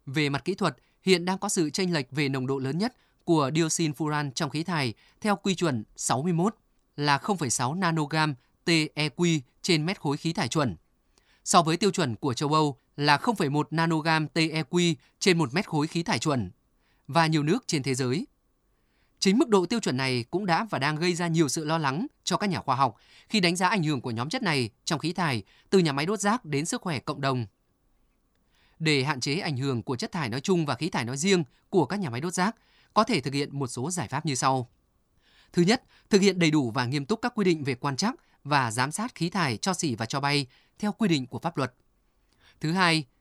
Về mặt kỹ thuật, hiện đang có sự tranh lệch về nồng độ lớn nhất của dioxin furan trong khí thải theo quy chuẩn 61 là 0,6 nanogram TEQ trên mét khối khí thải chuẩn so với tiêu chuẩn của châu Âu là 0,1 nanogram TEQ trên 1 mét khối khí thải chuẩn và nhiều nước trên thế giới. Chính mức độ tiêu chuẩn này cũng đã và đang gây ra nhiều sự lo lắng cho các nhà khoa học khi đánh giá ảnh hưởng của nhóm chất này trong khí thải từ nhà máy đốt rác đến sức khỏe cộng đồng. Để hạn chế ảnh hưởng của chất thải nói chung và khí thải nói riêng của các nhà máy đốt rác, có thể thực hiện một số giải pháp như sau. Thứ nhất, thực hiện đầy đủ và nghiêm túc các quy định về quan trắc, và giám sát khí thải cho xỉ và cho bay theo quy định của pháp luật. Thứ hai,